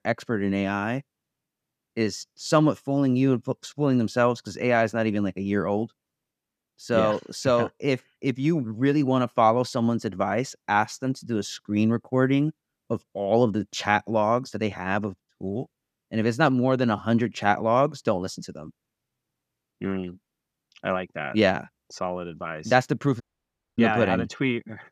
expert in AI is somewhat fooling you and fooling themselves because AI is not even like a year old. So, yeah. so yeah. if if you really want to follow someone's advice, ask them to do a screen recording. Of all of the chat logs that they have of tool. And if it's not more than hundred chat logs, don't listen to them. Mm, I like that. Yeah. Solid advice. That's the proof in yeah, the pudding. I had, a